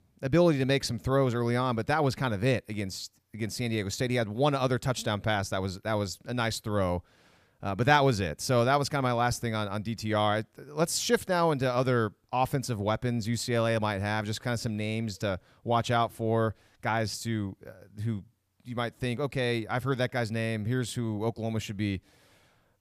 ability to make some throws early on, but that was kind of it against against San Diego State. He had one other touchdown pass that was that was a nice throw, uh, but that was it. So that was kind of my last thing on, on DTR. Let's shift now into other offensive weapons UCLA might have. Just kind of some names to watch out for guys to uh, who you might think, okay, I've heard that guy's name. Here's who Oklahoma should be.